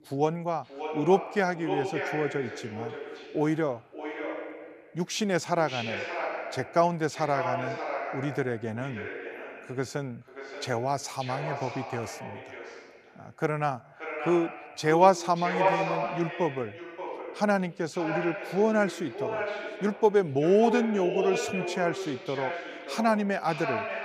구원과 의롭게하기 위해서 주어져 있지만 오히려 육신에 살아가는 죄 가운데 살아가는 우리들에게는 그것은 죄와 사망의 법이 되었습니다. 그러나 그 죄와 사망이 되어 있는 율법을 하나님께서 우리를 구원할 수 있도록 율법의 모든 요구를 성취할 수 있도록 하나님의 아들을